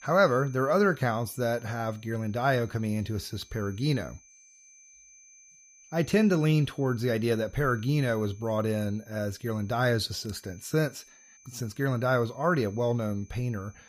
However, there are other accounts that have Ghirlandaio coming in to assist Perugino. I tend to lean towards the idea that Perugino was brought in as Ghirlandaio's assistant, since, since Ghirlandaio was already a well known painter